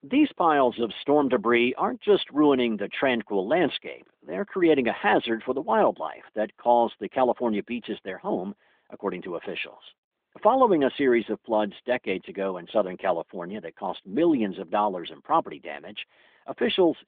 These piles of storm debris aren't just ruining the tranquil landscape, they're creating a hazard for the wildlife that calls the California beaches their home, according to officials. Following a series of floods decades ago in Southern California that cost millions of dollars in property damage, officials